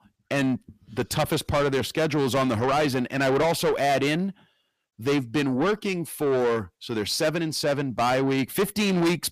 And the toughest part of their schedule is on the horizon. And I would also add in they've been working for so they're seven and seven by week 15 weeks